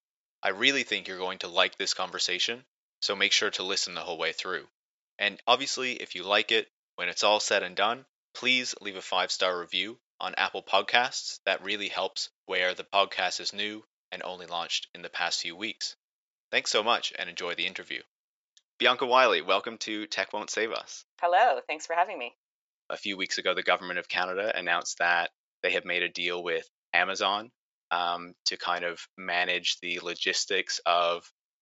I really think you're going to like this conversation. So make sure to listen the whole way through. And obviously, if you like it, when it's all said and done, please leave a five star review on Apple Podcasts. That really helps where the podcast is new and only launched in the past few weeks. Thanks so much and enjoy the interview. Bianca Wiley, welcome to Tech Won't Save Us. Hello. Thanks for having me a few weeks ago the government of canada announced that they have made a deal with amazon um, to kind of manage the logistics of